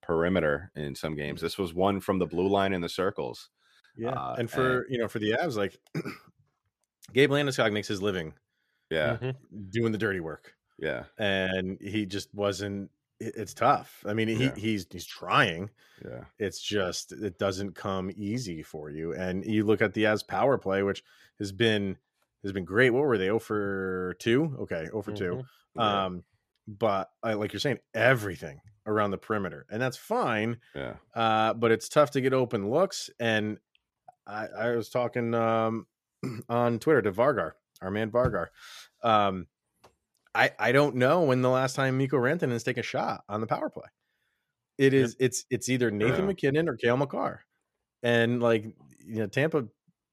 perimeter in some games. This was one from the blue line in the circles. Yeah, uh, and for and- you know, for the abs, like Gabe Landeskog makes his living, yeah, doing the dirty work. Yeah, and he just wasn't. It's tough. I mean, he, yeah. he's he's trying. Yeah, it's just it doesn't come easy for you. And you look at the as power play, which has been has been great. What were they over two? Okay, over mm-hmm. two. Yep. Um, but I, like you're saying, everything around the perimeter, and that's fine. Yeah. Uh, but it's tough to get open looks and. I, I was talking um, on Twitter to Vargar, our man Vargar. Um, I, I don't know when the last time Miko Rantanen is taken a shot on the power play. It is yeah. it's it's either Nathan yeah. McKinnon or Kale McCarr, and like you know, Tampa